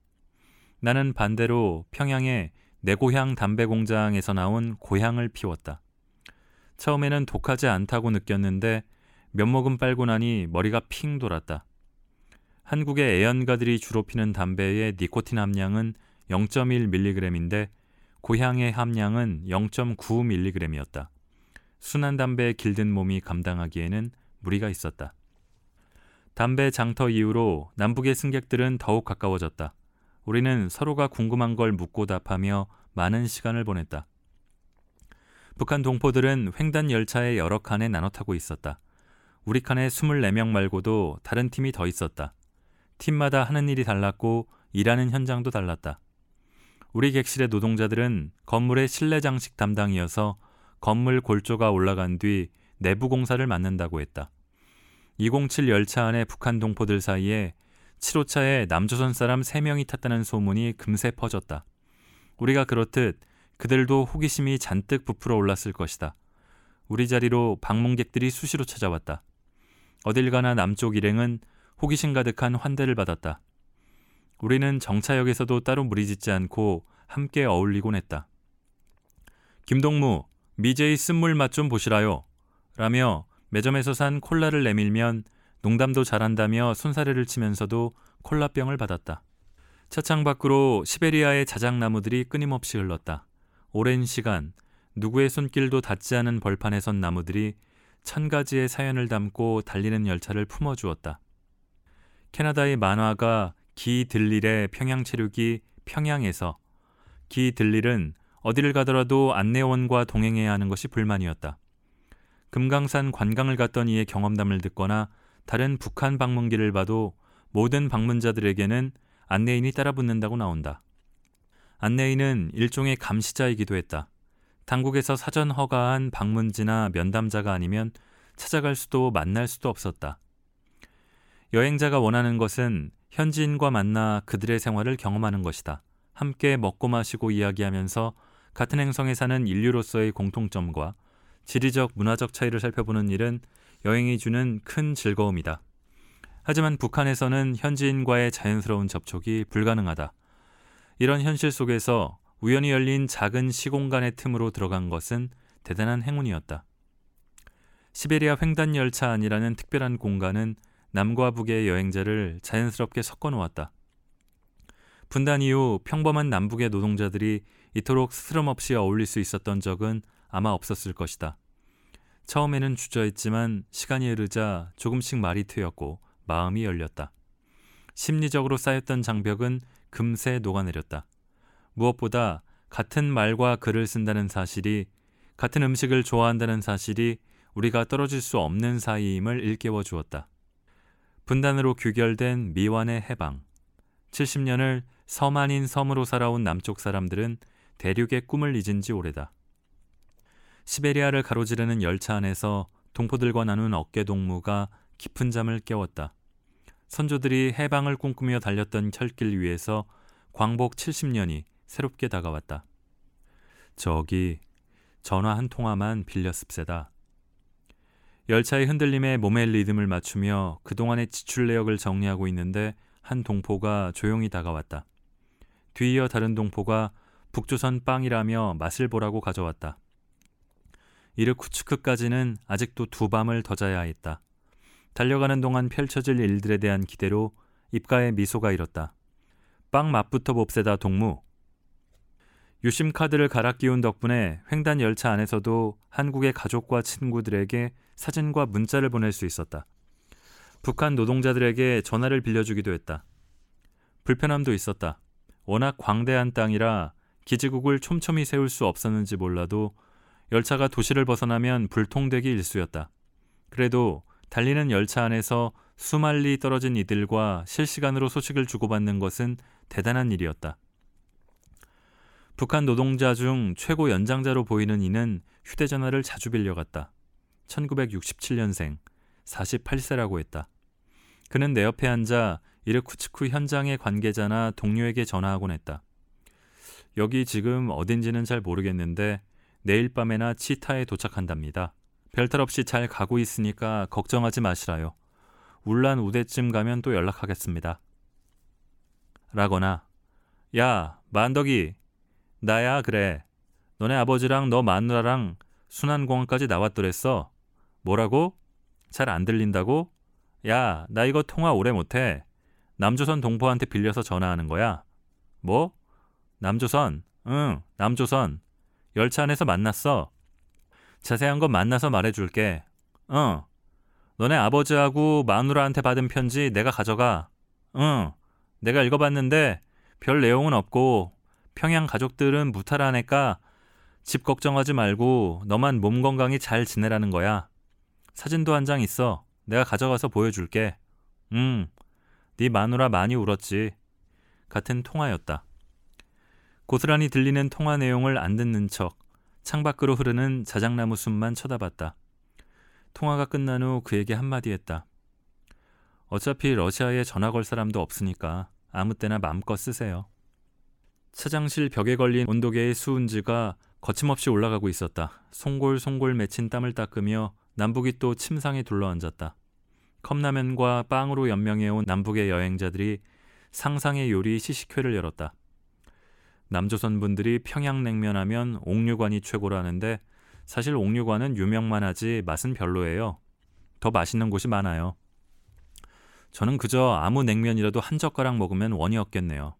나는 반대로 평양에 내 고향 담배 공장에서 나온 고향을 피웠다. 처음에는 독하지 않다고 느꼈는데 몇 모금 빨고 나니 머리가 핑 돌았다. 한국의 애연가들이 주로 피는 담배의 니코틴 함량은 0.1mg인데 고향의 함량은 0.9mg이었다. 순한 담배에 길든 몸이 감당하기에는 무리가 있었다. 담배 장터 이후로 남북의 승객들은 더욱 가까워졌다. 우리는 서로가 궁금한 걸 묻고 답하며 많은 시간을 보냈다. 북한 동포들은 횡단 열차의 여러 칸에 나눠타고 있었다. 우리 칸에 24명 말고도 다른 팀이 더 있었다. 팀마다 하는 일이 달랐고 일하는 현장도 달랐다. 우리 객실의 노동자들은 건물의 실내장식 담당이어서 건물 골조가 올라간 뒤 내부 공사를 맡는다고 했다. 207 열차 안에 북한 동포들 사이에 7호차에 남조선 사람 3명이 탔다는 소문이 금세 퍼졌다. 우리가 그렇듯 그들도 호기심이 잔뜩 부풀어 올랐을 것이다. 우리 자리로 방문객들이 수시로 찾아왔다. 어딜 가나 남쪽 일행은 호기심 가득한 환대를 받았다. 우리는 정차역에서도 따로 무리짓지 않고 함께 어울리곤 했다. 김동무, 미제의 쓴물맛좀 보시라요. 라며 매점에서 산 콜라를 내밀면 농담도 잘한다며 손사래를 치면서도 콜라병을 받았다. 차창 밖으로 시베리아의 자작나무들이 끊임없이 흘렀다. 오랜 시간 누구의 손길도 닿지 않은 벌판에 선 나무들이 천 가지의 사연을 담고 달리는 열차를 품어주었다. 캐나다의 만화가 기 들릴의 평양체류기 평양에서 기 들릴은 어디를 가더라도 안내원과 동행해야 하는 것이 불만이었다. 금강산 관광을 갔던 이의 경험담을 듣거나 다른 북한 방문기를 봐도 모든 방문자들에게는 안내인이 따라 붙는다고 나온다. 안내인은 일종의 감시자이기도 했다. 당국에서 사전 허가한 방문지나 면담자가 아니면 찾아갈 수도 만날 수도 없었다. 여행자가 원하는 것은 현지인과 만나 그들의 생활을 경험하는 것이다. 함께 먹고 마시고 이야기하면서 같은 행성에 사는 인류로서의 공통점과 지리적, 문화적 차이를 살펴보는 일은 여행이 주는 큰 즐거움이다. 하지만 북한에서는 현지인과의 자연스러운 접촉이 불가능하다. 이런 현실 속에서 우연히 열린 작은 시공간의 틈으로 들어간 것은 대단한 행운이었다. 시베리아 횡단 열차 안이라는 특별한 공간은 남과 북의 여행자를 자연스럽게 섞어 놓았다. 분단 이후 평범한 남북의 노동자들이 이토록 스스럼 없이 어울릴 수 있었던 적은 아마 없었을 것이다. 처음에는 주저했지만 시간이 흐르자 조금씩 말이 트였고 마음이 열렸다. 심리적으로 쌓였던 장벽은 금세 녹아내렸다. 무엇보다 같은 말과 글을 쓴다는 사실이 같은 음식을 좋아한다는 사실이 우리가 떨어질 수 없는 사이임을 일깨워 주었다. 분단으로 규결된 미완의 해방. 70년을 섬만인 섬으로 살아온 남쪽 사람들은 대륙의 꿈을 잊은 지 오래다. 시베리아를 가로지르는 열차 안에서 동포들과 나눈 어깨동무가 깊은 잠을 깨웠다. 선조들이 해방을 꿈꾸며 달렸던 철길 위에서 광복 70년이 새롭게 다가왔다. 저기, 전화 한 통화만 빌려습세다 열차의 흔들림에 몸의 리듬을 맞추며 그동안의 지출 내역을 정리하고 있는데 한 동포가 조용히 다가왔다. 뒤이어 다른 동포가 북조선 빵이라며 맛을 보라고 가져왔다. 이르쿠츠크까지는 아직도 두 밤을 더 자야 했다 달려가는 동안 펼쳐질 일들에 대한 기대로 입가에 미소가 일었다빵 맛부터 몹세다 동무 유심카드를 갈아 끼운 덕분에 횡단 열차 안에서도 한국의 가족과 친구들에게 사진과 문자를 보낼 수 있었다 북한 노동자들에게 전화를 빌려주기도 했다 불편함도 있었다 워낙 광대한 땅이라 기지국을 촘촘히 세울 수 없었는지 몰라도 열차가 도시를 벗어나면 불통되기 일쑤였다. 그래도 달리는 열차 안에서 수만 리 떨어진 이들과 실시간으로 소식을 주고받는 것은 대단한 일이었다. 북한 노동자 중 최고 연장자로 보이는 이는 휴대전화를 자주 빌려갔다. 1967년생, 48세라고 했다. 그는 내 옆에 앉아 이르쿠츠크 현장의 관계자나 동료에게 전화하곤 했다. 여기 지금 어딘지는 잘 모르겠는데. 내일 밤에나 치타에 도착한답니다 별탈 없이 잘 가고 있으니까 걱정하지 마시라요 울란 우대쯤 가면 또 연락하겠습니다 라거나 야, 만덕이 나야, 그래 너네 아버지랑 너 마누라랑 순안공항까지 나왔더랬어 뭐라고? 잘안 들린다고? 야, 나 이거 통화 오래 못해 남조선 동포한테 빌려서 전화하는 거야 뭐? 남조선? 응, 남조선 열차 안에서 만났어. 자세한 건 만나서 말해줄게. 응. 너네 아버지하고 마누라한테 받은 편지 내가 가져가. 응. 내가 읽어봤는데 별 내용은 없고 평양 가족들은 무탈하니까 집 걱정하지 말고 너만 몸 건강히 잘 지내라는 거야. 사진도 한장 있어. 내가 가져가서 보여줄게. 응. 네 마누라 많이 울었지. 같은 통화였다. 고스란히 들리는 통화 내용을 안 듣는 척. 창밖으로 흐르는 자작나무 숲만 쳐다봤다. 통화가 끝난 후 그에게 한마디 했다. 어차피 러시아에 전화 걸 사람도 없으니까 아무 때나 마음껏 쓰세요. 차장실 벽에 걸린 온도계의 수은지가 거침없이 올라가고 있었다. 송골송골 맺힌 땀을 닦으며 남북이 또 침상에 둘러앉았다. 컵라면과 빵으로 연명해온 남북의 여행자들이 상상의 요리 시식회를 열었다. 남조선 분들이 평양냉면하면 옥류관이 최고라는데, 사실 옥류관은 유명만 하지 맛은 별로예요. 더 맛있는 곳이 많아요. 저는 그저 아무 냉면이라도 한 젓가락 먹으면 원이 없겠네요.